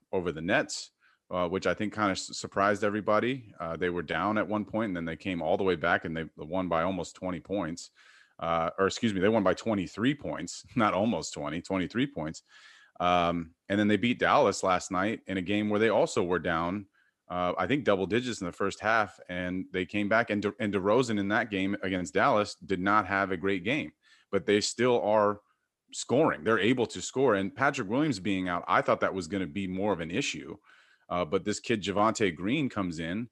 over the nets uh, which i think kind of surprised everybody uh, they were down at one point and then they came all the way back and they won by almost 20 points uh, or excuse me they won by 23 points not almost 20 23 points um, and then they beat dallas last night in a game where they also were down uh, I think double digits in the first half, and they came back. and De- And DeRozan in that game against Dallas did not have a great game, but they still are scoring. They're able to score. And Patrick Williams being out, I thought that was going to be more of an issue, uh, but this kid Javante Green comes in,